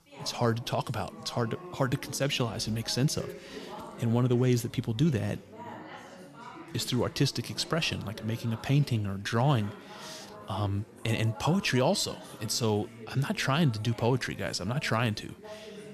it's hard to talk about. It's hard to hard to conceptualize and make sense of. And one of the ways that people do that is through artistic expression, like making a painting or drawing, um, and, and poetry also. And so, I'm not trying to do poetry, guys. I'm not trying to.